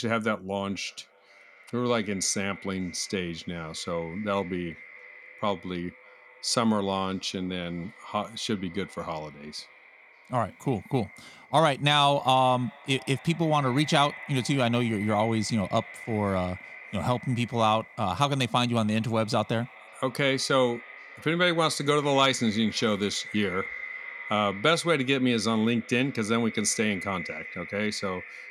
have that launched we're like in sampling stage now so that'll be probably summer launch and then ho- should be good for holidays all right cool cool all right now um if, if people want to reach out you know to you i know you're, you're always you know up for uh you know helping people out uh, how can they find you on the interwebs out there okay so if anybody wants to go to the licensing show this year uh best way to get me is on linkedin because then we can stay in contact okay so